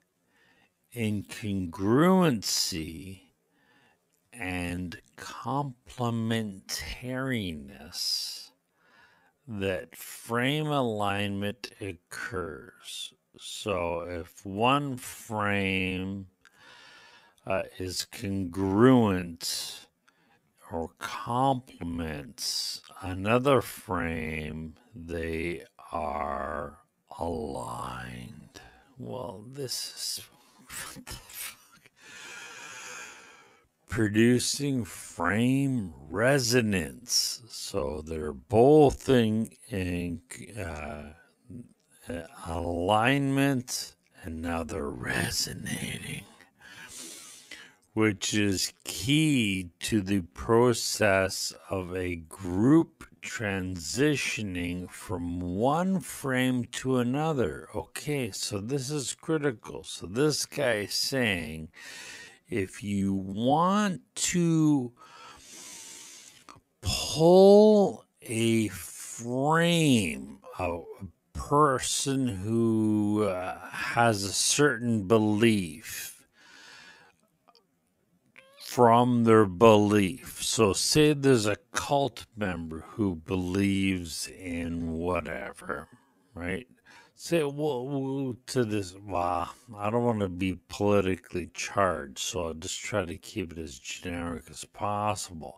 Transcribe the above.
in congruency and complementariness, that frame alignment occurs so if one frame uh, is congruent or complements another frame they are aligned well this is what the fuck? producing frame resonance so they're both in, in uh, alignment and now they're resonating which is key to the process of a group transitioning from one frame to another okay so this is critical so this guy is saying if you want to Pull a frame—a person who has a certain belief from their belief. So, say there's a cult member who believes in whatever, right? Say, well, to this, well, I don't want to be politically charged, so I'll just try to keep it as generic as